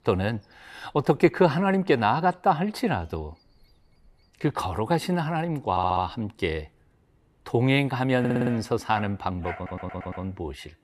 또는 어떻게 그 하나님께 나아갔다 할지라도 그 걸어가신 하나님과 함께 동행하면서 사는 방법은